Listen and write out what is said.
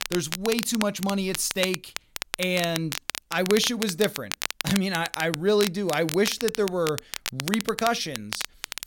There's way too much money at stake and I wish it was different. I mean, I, I really do. I wish that there were repercussions